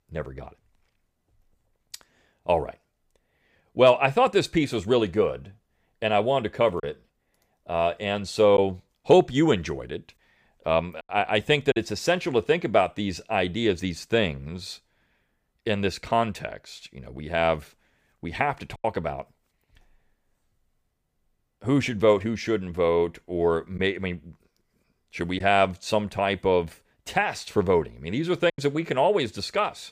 never got it. All right. Well, I thought this piece was really good, and I wanted to cover it, uh, and so hope you enjoyed it. Um, I, I think that it's essential to think about these ideas, these things, in this context. You know, we have, we have to talk about who should vote, who shouldn't vote, or may, I mean, should we have some type of test for voting? I mean, these are things that we can always discuss.